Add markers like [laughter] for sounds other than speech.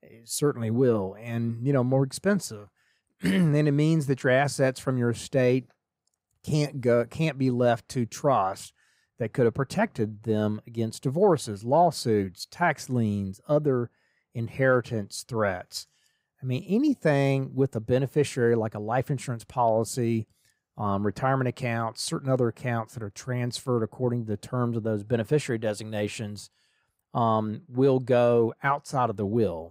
it certainly will, and you know more expensive. [clears throat] and it means that your assets from your estate can't go, can't be left to trust that could have protected them against divorces, lawsuits, tax liens, other inheritance threats. I mean, anything with a beneficiary, like a life insurance policy. Um, retirement accounts, certain other accounts that are transferred according to the terms of those beneficiary designations um, will go outside of the will.